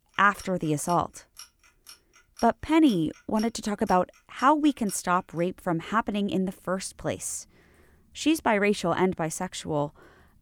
After the Assault. But Penny wanted to talk about how we can stop rape from happening in the first place. She's biracial and bisexual,